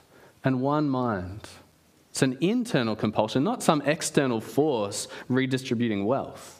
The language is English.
and one mind. It's an internal compulsion, not some external force redistributing wealth.